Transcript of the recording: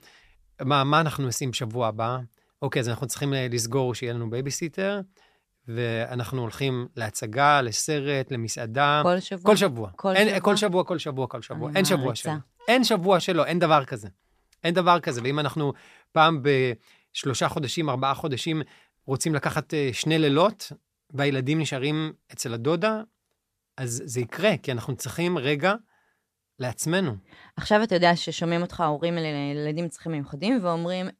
מה, מה אנחנו עושים בשבוע הבא? אוקיי, אז אנחנו צריכים לסגור שיהיה לנו בייביסיטר, ואנחנו הולכים להצגה, לסרט, למסעדה. כל שבוע. כל שבוע. כל אין, שבוע, כל שבוע, כל שבוע, כל שבוע. אין, שבוע של, אין שבוע שלו. אין שבוע שלא, אין דבר כזה. אין דבר כזה, ואם אנחנו פעם בשלושה חודשים, ארבעה חודשים, רוצים לקחת שני לילות, והילדים נשארים אצל הדודה, אז זה יקרה, כי אנחנו צריכים רגע לעצמנו. עכשיו אתה יודע ששומעים אותך הורים האלה לילדים צריכים מיוחדים, ואומרים,